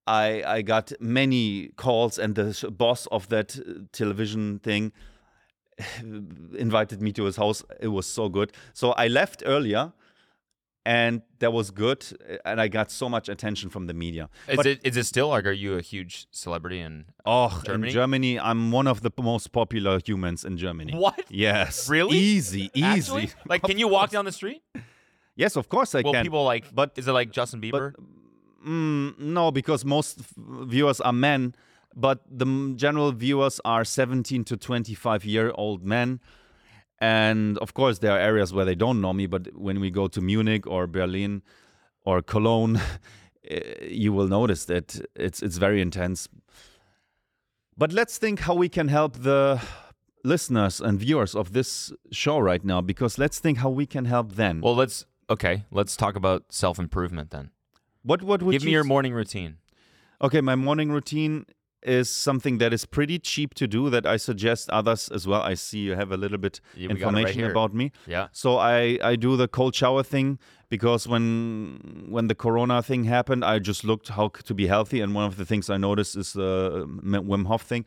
I, I got many calls, and the boss of that television thing invited me to his house. It was so good. So I left earlier. And that was good, and I got so much attention from the media. Is but it? Is it still like? Are you a huge celebrity? And uh, oh, Germany? in Germany, I'm one of the p- most popular humans in Germany. What? Yes. Really? Easy. easy. <Actually? laughs> like, can of you walk course. down the street? Yes, of course I well, can. people like. But is it like Justin Bieber? But, mm, no, because most f- viewers are men, but the m- general viewers are 17 to 25 year old men and of course there are areas where they don't know me but when we go to munich or berlin or cologne you will notice that it's it's very intense but let's think how we can help the listeners and viewers of this show right now because let's think how we can help them well let's okay let's talk about self improvement then what what would give you give me your th- morning routine okay my morning routine is something that is pretty cheap to do that I suggest others as well. I see you have a little bit yeah, information right about me. Yeah. So I I do the cold shower thing because when when the corona thing happened, I just looked how to be healthy, and one of the things I noticed is the Wim Hof thing.